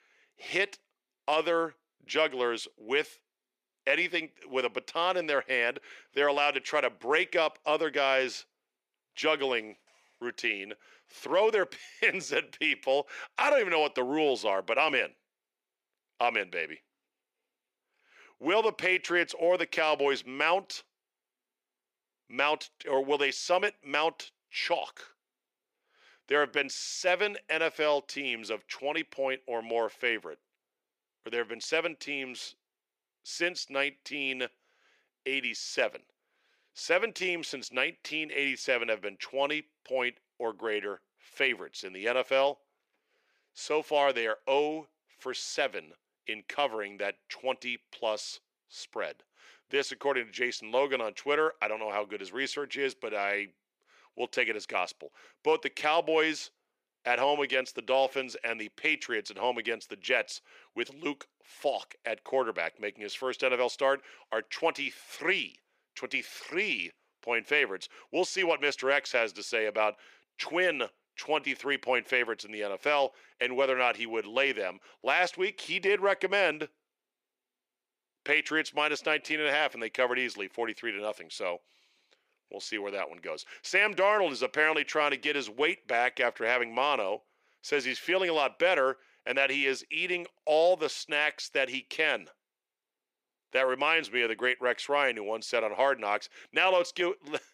hit other jugglers with anything with a baton in their hand they are allowed to try to break up other guys juggling routine throw their pins at people i don't even know what the rules are but i'm in i'm in baby will the patriots or the cowboys mount mount or will they summit mount chalk there have been seven NFL teams of 20 point or more favorite. Or there have been seven teams since 1987. Seven teams since 1987 have been 20 point or greater favorites in the NFL. So far, they are 0 for 7 in covering that 20 plus spread. This, according to Jason Logan on Twitter, I don't know how good his research is, but I we'll take it as gospel both the cowboys at home against the dolphins and the patriots at home against the jets with luke falk at quarterback making his first nfl start are 23 23 point favorites we'll see what mr x has to say about twin 23 point favorites in the nfl and whether or not he would lay them last week he did recommend patriots minus 19 and a half and they covered easily 43 to nothing so we'll see where that one goes. Sam Darnold is apparently trying to get his weight back after having mono. Says he's feeling a lot better and that he is eating all the snacks that he can. That reminds me of the great Rex Ryan who once said on Hard Knocks, "Now let's go